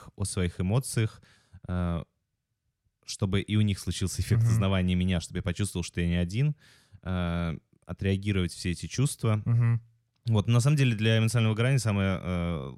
о своих эмоциях, э- чтобы и у них случился эффект ознавания mm-hmm. меня, чтобы я почувствовал, что я не один, э- отреагировать все эти чувства. Mm-hmm. Вот, но на самом деле для эмоционального выгорания самое, э-